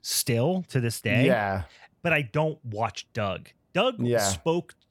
still to this day yeah but I don't watch Doug Doug yeah.